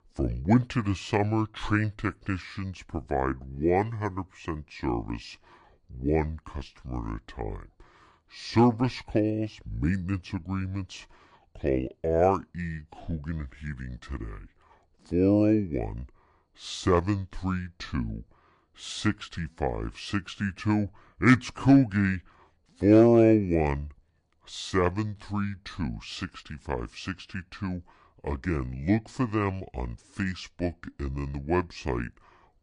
From winter to summer, trained technicians provide 100% service, one customer at a time. Service calls, maintenance agreements, call RE Coogan Heating today, 401 732 6562. It's Coogie, 401 732 6562. Again, look for them on Facebook and then the website.